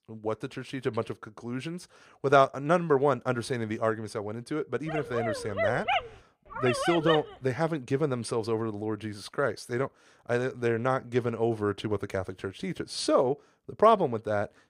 what the church teaches a bunch of conclusions without number one understanding the arguments that went into it but even if they understand that they still don't they haven't given themselves over to the lord jesus christ they don't they're not given over to what the catholic church teaches so the problem with that